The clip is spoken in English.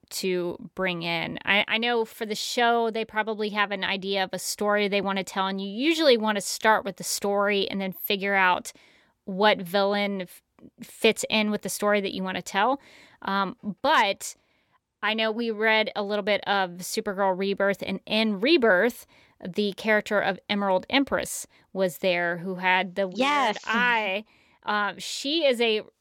to bring in, I, I know for the show, they probably have an idea of a story they want to tell. And you usually want to start with the story and then figure out what villain f- fits in with the story that you want to tell. Um, but I know we read a little bit of Supergirl Rebirth and in Rebirth. The character of Emerald Empress was there, who had the yes. weird eye. Um, she is a